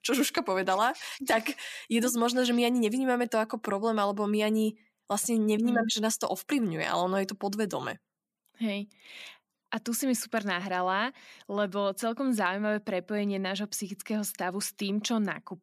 čo Žuška povedala, tak je dosť možné, že my ani nevnímame to ako problém, alebo my ani vlastne nevnímame, že nás to ovplyvňuje, ale ono je to podvedomé. Hej. A tu si mi super nahrala, lebo celkom zaujímavé prepojenie nášho psychického stavu s tým, čo